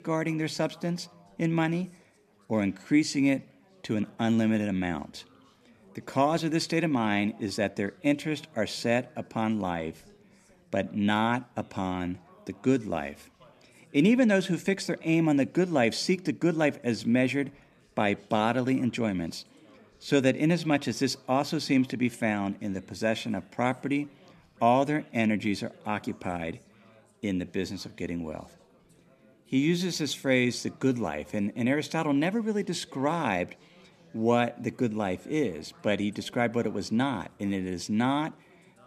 their substance in money or increasing it to an unlimited amount. The cause of this state of mind is that their interests are set upon life, but not upon the good life. And even those who fix their aim on the good life seek the good life as measured by bodily enjoyments. So, that inasmuch as this also seems to be found in the possession of property, all their energies are occupied in the business of getting wealth. He uses this phrase, the good life, and, and Aristotle never really described what the good life is, but he described what it was not. And it is not